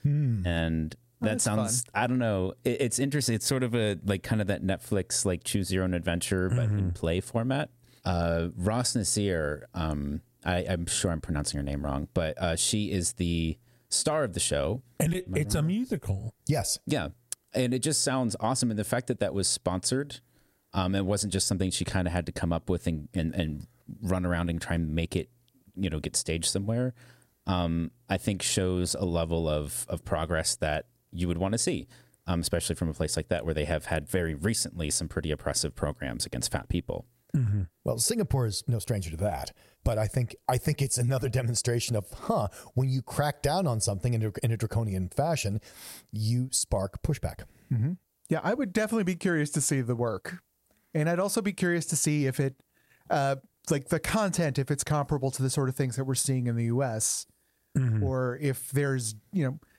Mm. And that, that sounds, I don't know. It, it's interesting. It's sort of a, like, kind of that Netflix, like, choose your own adventure, but mm-hmm. in play format. Uh, Ross Nasir, um, I, I'm sure I'm pronouncing her name wrong, but uh, she is the star of the show. And it, it's wrong? a musical. Yes. Yeah. And it just sounds awesome. And the fact that that was sponsored. Um, it wasn't just something she kind of had to come up with and, and, and run around and try and make it, you know, get staged somewhere. Um, I think shows a level of of progress that you would want to see, um, especially from a place like that where they have had very recently some pretty oppressive programs against fat people. Mm-hmm. Well, Singapore is no stranger to that, but I think I think it's another demonstration of, huh, when you crack down on something in a, in a draconian fashion, you spark pushback. Mm-hmm. Yeah, I would definitely be curious to see the work. And I'd also be curious to see if it, uh, like the content, if it's comparable to the sort of things that we're seeing in the U.S., mm-hmm. or if there's, you know,